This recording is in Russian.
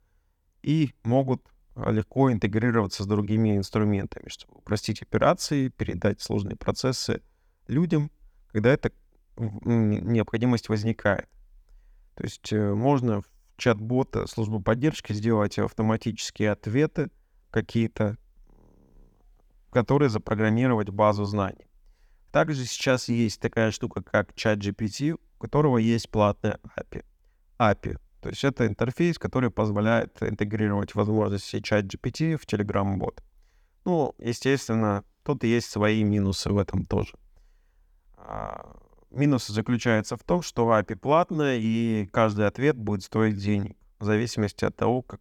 и могут легко интегрироваться с другими инструментами, чтобы упростить операции, передать сложные процессы людям, когда эта необходимость возникает. То есть можно в чат-бота службу поддержки сделать автоматические ответы какие-то, которые запрограммировать базу знаний. Также сейчас есть такая штука, как чат GPT, у которого есть платная API. API. То есть это интерфейс, который позволяет интегрировать возможности чат GPT в Telegram бот. Ну, естественно, тут и есть свои минусы в этом тоже. Минусы заключаются в том, что API платная, и каждый ответ будет стоить денег, в зависимости от того,